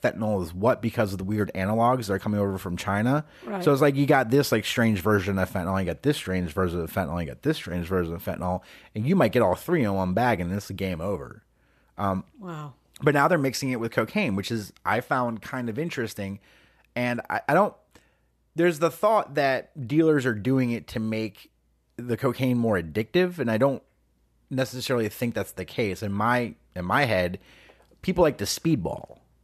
fentanyl is what because of the weird analogs that are coming over from China. Right. So it's like you got this like strange version of fentanyl, you got this strange version of fentanyl, you got this strange version of fentanyl, and you might get all three in one bag and it's the game over. Um, wow. But now they're mixing it with cocaine, which is, I found kind of interesting. And I, I don't, there's the thought that dealers are doing it to make the cocaine more addictive. And I don't necessarily think that's the case. In my in my head, people like to speedball.